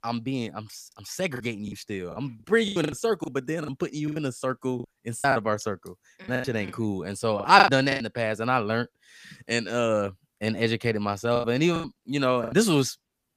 I'm being, I'm, I'm segregating you still. I'm bringing you in a circle, but then I'm putting you in a circle inside of our circle, and that mm-hmm. shit ain't cool. And so I've done that in the past, and I learned, and uh. And educated myself and even, you know, and this was